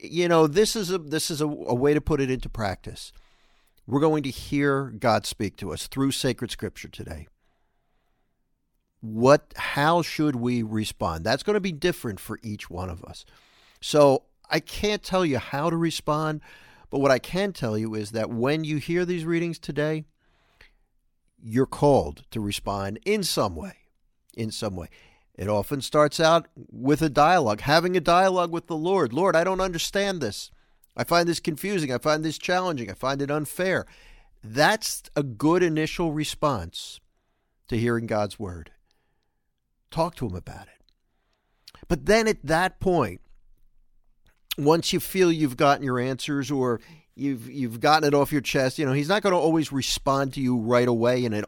you know, this is a this is a, a way to put it into practice. We're going to hear God speak to us through sacred scripture today. What how should we respond? That's going to be different for each one of us. So I can't tell you how to respond, but what I can tell you is that when you hear these readings today, you're called to respond in some way, in some way. It often starts out with a dialogue, having a dialogue with the Lord. Lord, I don't understand this. I find this confusing. I find this challenging. I find it unfair. That's a good initial response to hearing God's word. Talk to him about it. But then at that point, once you feel you've gotten your answers or you've you've gotten it off your chest, you know, he's not going to always respond to you right away in an